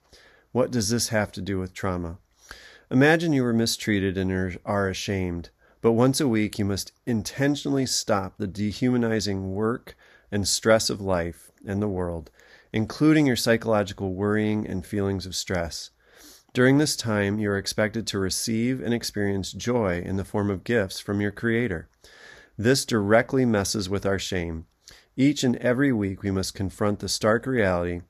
What does this have to do with trauma? Imagine you were mistreated and are ashamed, but once a week you must intentionally stop the dehumanizing work and stress of life and the world, including your psychological worrying and feelings of stress. During this time, you are expected to receive and experience joy in the form of gifts from your Creator. This directly messes with our shame. Each and every week, we must confront the stark reality